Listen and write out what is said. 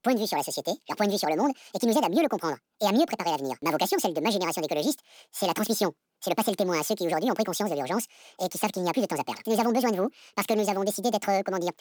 point de vue sur la société, leur point de vue sur le monde, et qui nous aident à mieux le comprendre et à mieux préparer l'avenir. Ma vocation, celle de ma génération d'écologistes, c'est la transmission, c'est le passer le témoin à ceux qui aujourd'hui ont pris conscience de l'urgence et qui savent qu'il n'y a plus de temps à perdre. Nous avons besoin de vous parce que nous avons décidé d'être, comment dire,